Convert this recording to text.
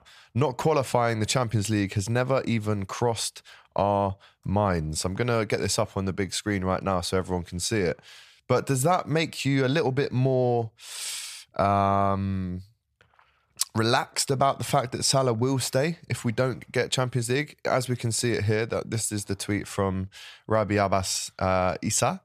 Not qualifying the Champions League has never even crossed. Our minds. I'm going to get this up on the big screen right now so everyone can see it. But does that make you a little bit more um, relaxed about the fact that Salah will stay if we don't get Champions League? As we can see it here, that this is the tweet from Rabi Abbas uh, Issa